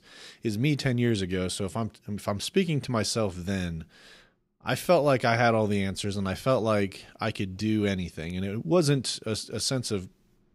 is me ten years ago. So if I'm if I'm speaking to myself then, I felt like I had all the answers and I felt like I could do anything. And it wasn't a, a sense of